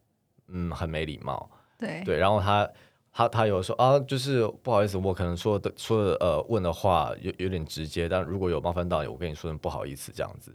嗯很没礼貌。对对，然后他。他他有说时候啊，就是不好意思，我可能说的说的呃问的话有有点直接，但如果有冒犯到你，我跟你说声不好意思这样子。